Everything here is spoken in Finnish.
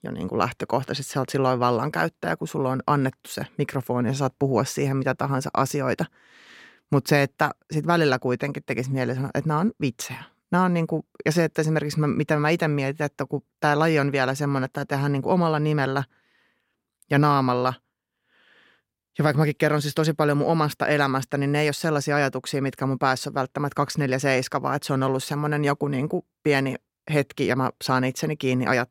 jo niin lähtökohtaisesti. Sä oot silloin vallankäyttäjä, kun sulla on annettu se mikrofoni ja sä saat puhua siihen mitä tahansa asioita. Mutta se, että sit välillä kuitenkin tekisi mieli sanoa, että nämä on vitsejä. Niinku, ja se, että esimerkiksi mä, mitä mä itse mietin, että kun tämä laji on vielä semmoinen, että tää tehdään niinku omalla nimellä ja naamalla. Ja vaikka mäkin kerron siis tosi paljon mun omasta elämästä, niin ne ei ole sellaisia ajatuksia, mitkä mun päässä on välttämättä 24-7, vaan että se on ollut semmoinen joku niinku pieni hetki ja mä saan itseni kiinni